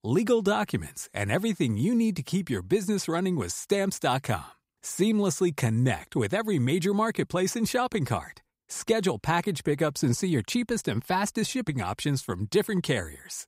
legal documents, and everything you need to keep your business running with Stamps.com seamlessly connect with every major marketplace and shopping cart. Schedule package pickups and see your cheapest and fastest shipping options from different carriers.